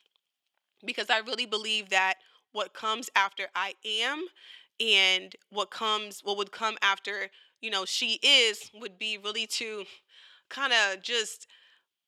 Because I really believe that what comes after I am and what comes what would come after, you know, she is would be really to kind of just